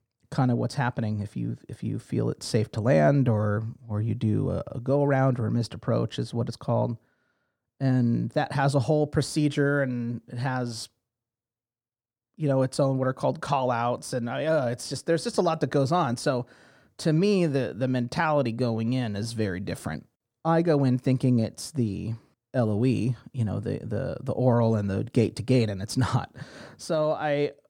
kinda of what's happening if you if you feel it's safe to land or or you do a, a go around or a missed approach is what it's called. And that has a whole procedure and it has you know, its own what are called call outs and uh, it's just there's just a lot that goes on. So to me the the mentality going in is very different. I go in thinking it's the L O E, you know, the the the oral and the gate to gate and it's not. So I